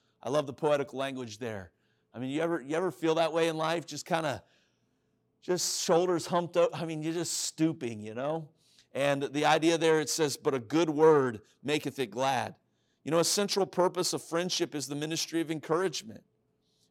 i love the poetic language there i mean you ever, you ever feel that way in life just kind of just shoulders humped up i mean you're just stooping you know and the idea there it says but a good word maketh it glad you know a central purpose of friendship is the ministry of encouragement